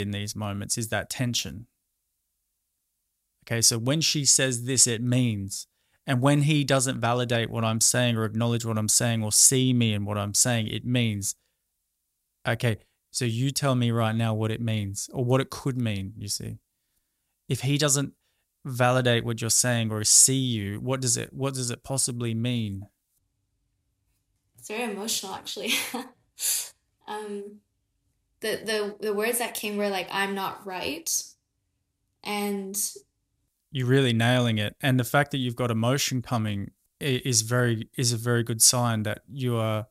in these moments is that tension. Okay, So when she says this, it means. And when he doesn't validate what I'm saying or acknowledge what I'm saying or see me and what I'm saying, it means, okay so you tell me right now what it means or what it could mean you see if he doesn't validate what you're saying or see you what does it what does it possibly mean it's very emotional actually um the, the the words that came were like i'm not right and you're really nailing it and the fact that you've got emotion coming is very is a very good sign that you are